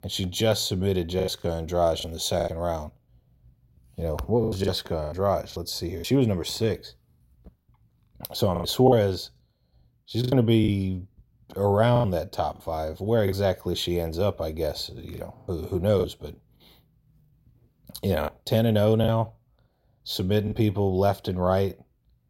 and she just submitted Jessica Andrade in the second round. You know what was Jessica Andrade? Let's see here. She was number six. So I mean, Suarez, she's going to be around that top five. Where exactly she ends up, I guess. You know who who knows? But you know, ten and 0 now, submitting people left and right.